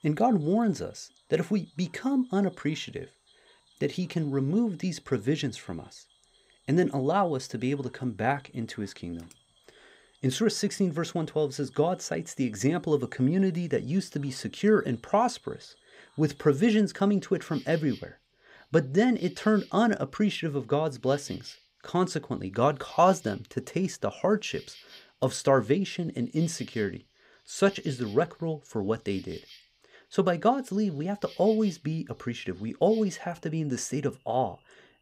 and God warns us that if we become unappreciative that he can remove these provisions from us and then allow us to be able to come back into his kingdom in surah 16 verse 112, it says god cites the example of a community that used to be secure and prosperous, with provisions coming to it from everywhere. but then it turned unappreciative of god's blessings. consequently, god caused them to taste the hardships of starvation and insecurity. such is the record for what they did. so by god's leave, we have to always be appreciative. we always have to be in the state of awe,